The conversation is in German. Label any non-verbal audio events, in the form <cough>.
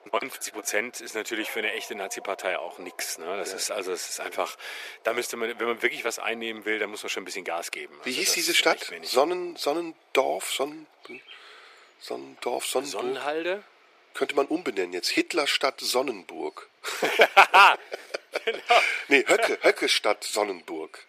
Prozent ist natürlich für eine echte Nazi-Partei auch nichts. Ne? Das ja. ist, also, es ist einfach, da müsste man, wenn man wirklich was einnehmen will, dann muss man schon ein bisschen Gas geben. Also, wie hieß diese Stadt? Ist Sonnen, Sonnendorf, Son, Son, Dorf, Sonnenburg? Sonnenhalde? Könnte man umbenennen jetzt. Hitlerstadt Sonnenburg. <lacht> <lacht> genau. Nee, Höcke, Höcke Stadt Sonnenburg.